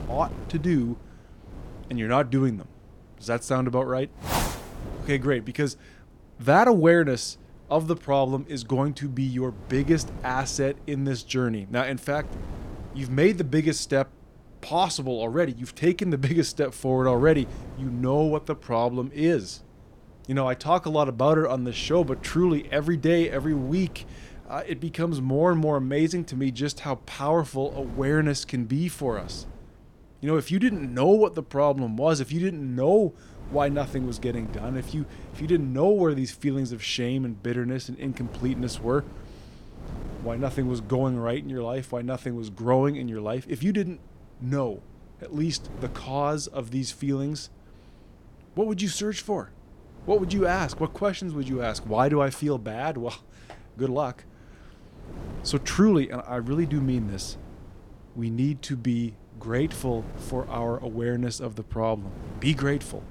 ought to do, and you're not doing them. Does that sound about right? Okay, great, because that awareness of the problem is going to be your biggest asset in this journey. Now in fact, you've made the biggest step possible already. You've taken the biggest step forward already. You know what the problem is. You know, I talk a lot about it on the show, but truly every day, every week, uh, it becomes more and more amazing to me just how powerful awareness can be for us. You know, if you didn't know what the problem was, if you didn't know why nothing was getting done, if you, if you didn't know where these feelings of shame and bitterness and incompleteness were, why nothing was going right in your life, why nothing was growing in your life, if you didn't know at least the cause of these feelings, what would you search for? What would you ask? What questions would you ask? Why do I feel bad? Well, good luck. So, truly, and I really do mean this. We need to be grateful for our awareness of the problem. Be grateful.